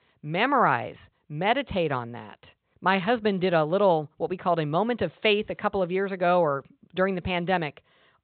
Memorize, meditate on that. My husband did a little, what we called a moment of faith a couple of years ago or during the pandemic.